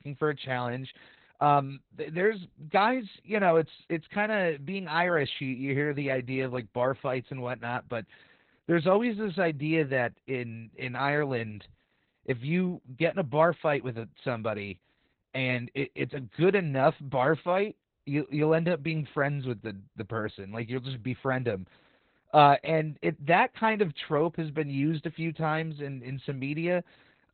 for a challenge. Um, there's guys, you know, it's, it's kind of being Irish. You, you hear the idea of like bar fights and whatnot, but there's always this idea that in, in Ireland, if you get in a bar fight with somebody and it, it's a good enough bar fight, you, you'll you end up being friends with the the person. Like you'll just befriend them. Uh, and it, that kind of trope has been used a few times in, in some media,